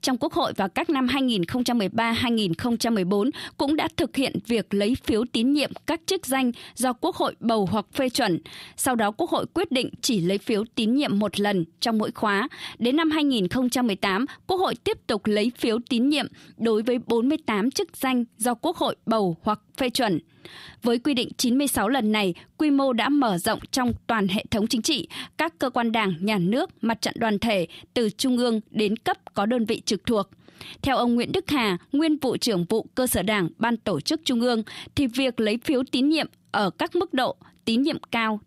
Trong Quốc hội vào các năm 2013, 2014 cũng đã thực hiện việc lấy phiếu tín nhiệm các chức danh do Quốc hội bầu hoặc phê chuẩn, sau đó Quốc hội quyết định chỉ lấy phiếu tín nhiệm một lần trong mỗi khóa. Đến năm 2018, Quốc hội tiếp tục lấy phiếu tín nhiệm đối với 48 chức danh do Quốc hội bầu hoặc phê chuẩn. Với quy định 96 lần này, quy mô đã mở rộng trong toàn hệ thống chính trị, các cơ quan đảng, nhà nước, mặt trận đoàn thể, từ trung ương đến cấp có đơn vị trực thuộc. Theo ông Nguyễn Đức Hà, nguyên vụ trưởng vụ cơ sở đảng, ban tổ chức trung ương, thì việc lấy phiếu tín nhiệm ở các mức độ tín nhiệm cao,